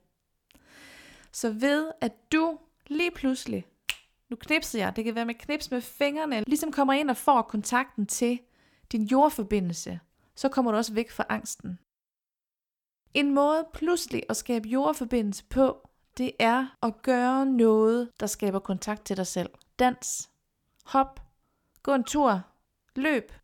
Så ved at du lige pludselig, nu knipser jeg, det kan være med knips med fingrene, ligesom kommer ind og får kontakten til din jordforbindelse, så kommer du også væk fra angsten. En måde pludselig at skabe jordforbindelse på, det er at gøre noget, der skaber kontakt til dig selv. Dans, hop, gå en tur, løb,